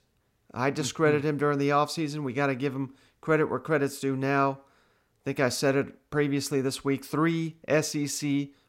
i discredited mm-hmm. him during the offseason we got to give him credit where credit's due now i think i said it previously this week three sec